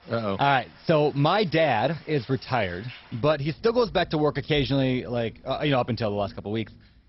All right. So, my dad is retired, but he still goes back to work occasionally, like, uh, you know, up until the last couple of weeks